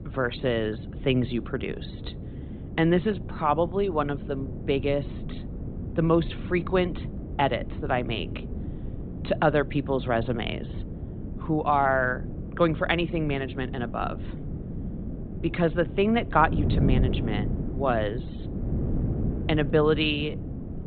versus things you produced? And this is probably one of the biggest, the most frequent edits that I make to other people's resumes who are going for anything management and above. Because the thing that got you to management was an ability